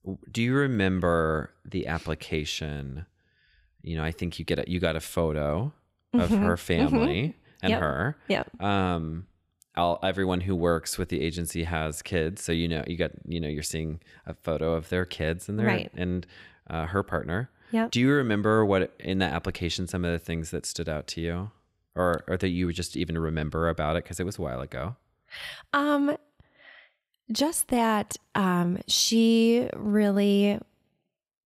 Do you remember the application? You know, I think you get a you got a photo mm-hmm. of her family mm-hmm. and yep. her. Yeah. Um all everyone who works with the agency has kids so you know you got you know you're seeing a photo of their kids and their right. and uh, her partner yep. do you remember what in the application some of the things that stood out to you or or that you would just even remember about it cuz it was a while ago um just that um she really